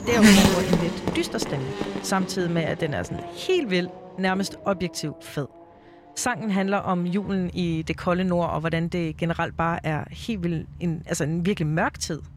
derudover en lidt dyster stemning, samtidig med at den er sådan helt vild, nærmest objektiv fed. Sangen handler om julen i det kolde nord, og hvordan det generelt bare er helt vild en, altså en virkelig mørk tid,